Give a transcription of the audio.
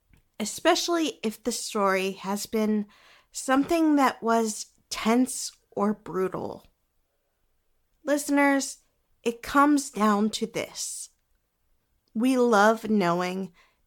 especially if the story has been something that was tense or brutal. Listeners, it comes down to this. We love knowing